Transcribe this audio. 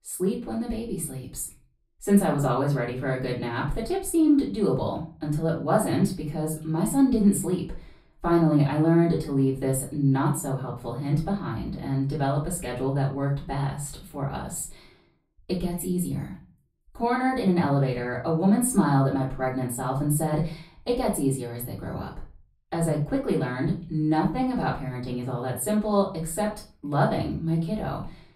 Sleep when the baby sleeps. Since I was always ready for a good nap, the tip seemed doable until it wasn't because my son didn't sleep. Finally, I learned to leave this not so helpful hint behind and develop a schedule that worked best for us. It gets easier. Cornered in an elevator, a woman smiled at my pregnant self and said, It gets easier as they grow up. As I quickly learned, nothing about parenting is all that simple except loving my kiddo.